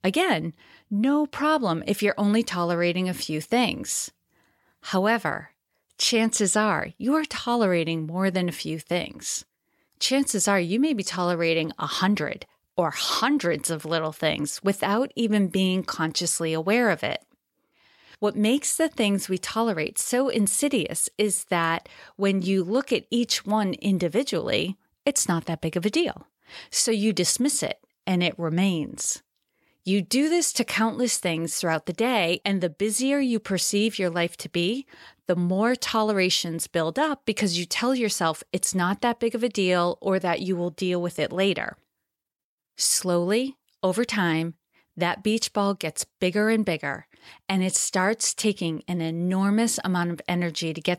Again, no problem if you're only tolerating a few things. However, chances are you are tolerating more than a few things. Chances are you may be tolerating a hundred. Or hundreds of little things without even being consciously aware of it. What makes the things we tolerate so insidious is that when you look at each one individually, it's not that big of a deal. So you dismiss it and it remains. You do this to countless things throughout the day. And the busier you perceive your life to be, the more tolerations build up because you tell yourself it's not that big of a deal or that you will deal with it later. Slowly, over time, that beach ball gets bigger and bigger, and it starts taking an enormous amount of energy to get